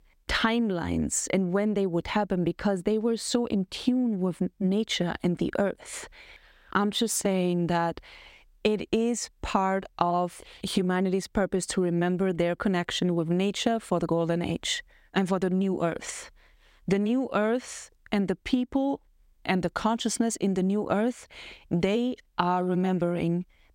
timelines and when they would happen because they were so in tune with nature and the earth i'm just saying that it is part of humanity's purpose to remember their connection with nature for the golden age and for the new earth the new earth and the people and the consciousness in the new earth they are remembering